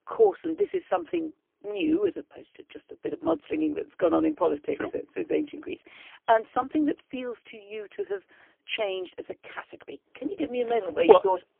course and this is something New as opposed to just a bit of mudslinging that's gone on in politics sure. since, since ancient Greece, and something that feels to you to have changed as a category. Can you give me a moment where well, you thought